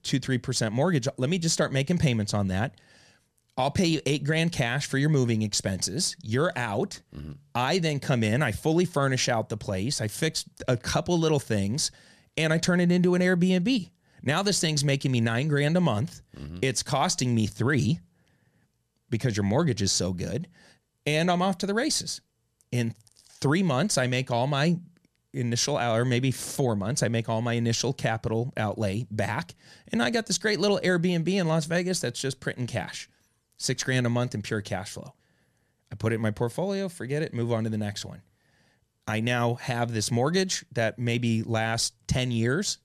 2 3% mortgage let me just start making payments on that i'll pay you 8 grand cash for your moving expenses you're out mm-hmm. i then come in i fully furnish out the place i fix a couple little things and I turn it into an Airbnb. Now this thing's making me nine grand a month. Mm-hmm. It's costing me three because your mortgage is so good. And I'm off to the races. In three months, I make all my initial hour, maybe four months, I make all my initial capital outlay back. And I got this great little Airbnb in Las Vegas that's just printing cash, six grand a month in pure cash flow. I put it in my portfolio, forget it, move on to the next one. I now have this mortgage that maybe lasts 10 years